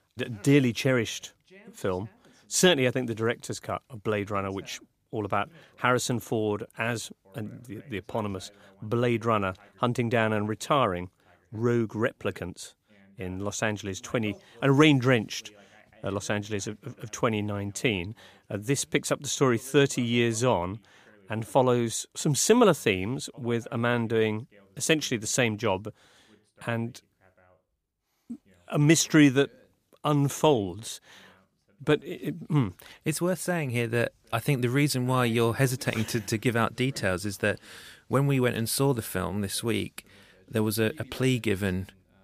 the dearly cherished film. Certainly, I think the director's cut of Blade Runner, which all about harrison ford as and the, the eponymous blade runner hunting down and retiring rogue replicants in los angeles 20, a uh, rain-drenched uh, los angeles of, of 2019. Uh, this picks up the story 30 years on and follows some similar themes with a man doing essentially the same job and a mystery that unfolds. But it, it, mm. it's worth saying here that I think the reason why you're hesitating to, to give out details is that when we went and saw the film this week, there was a, a plea given,